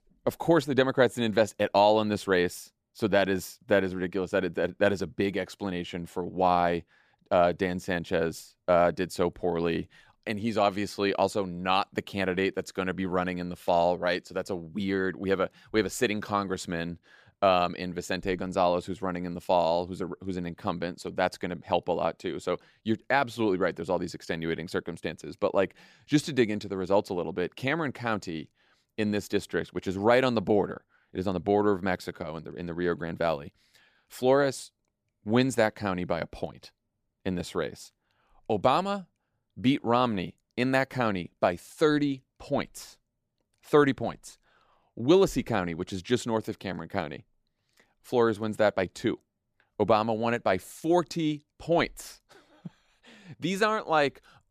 of course the democrats didn't invest at all in this race so that is, that is ridiculous that is a big explanation for why uh, dan sanchez uh, did so poorly and he's obviously also not the candidate that's going to be running in the fall right so that's a weird we have a we have a sitting congressman um, in vicente gonzalez who's running in the fall who's a, who's an incumbent so that's going to help a lot too so you're absolutely right there's all these extenuating circumstances but like just to dig into the results a little bit cameron county in this district which is right on the border it is on the border of Mexico in the, in the Rio Grande Valley. Flores wins that county by a point in this race. Obama beat Romney in that county by 30 points. 30 points. Willacy County, which is just north of Cameron County, Flores wins that by two. Obama won it by 40 points. These aren't like,